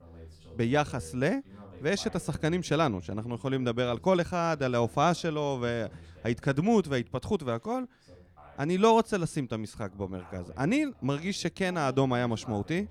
ביחס ל... ויש את השחקנים שלנו, שאנחנו יכולים לדבר על כל אחד, על ההופעה שלו, וההתקדמות וההתפתחות והכול. אני לא רוצה לשים את המשחק במרכז. אני מרגיש שכן האדום היה משמעותי.